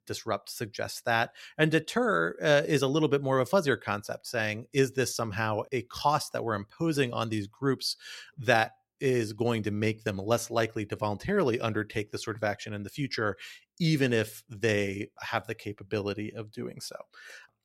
disrupt suggests that. And deter uh, is a little bit more of a fuzzier concept, saying: Is this somehow a cost that we're imposing on these groups that is going to make them less likely to voluntarily undertake this sort of action in the future, even if they have the capability of doing so?